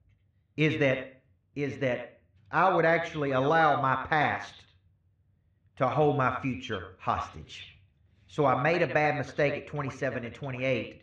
Is that is that I would actually allow my past to hold my future hostage. So I made a bad mistake at 27 and 28.